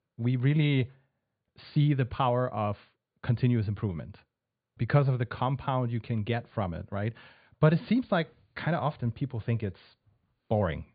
we really see the power of continuous improvement because of the compound you can get from it right but it seems like kind of often people think it's boring